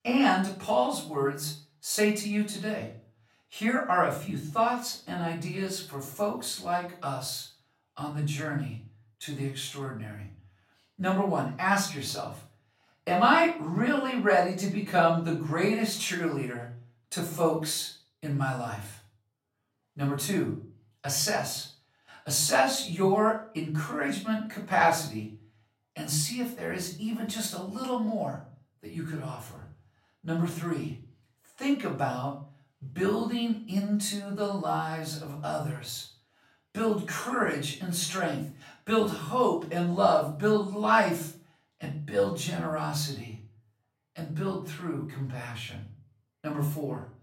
and paul's words say to you today here are a few thoughts and ideas for folks like us on the journey to the extraordinary number one ask yourself am i really ready to become the greatest cheerleader to folks in my life number two assess assess your encouragement capacity and see if there is even just a little more that you could offer. Number three, think about building into the lives of others. Build courage and strength, build hope and love, build life and build generosity and build through compassion. Number four,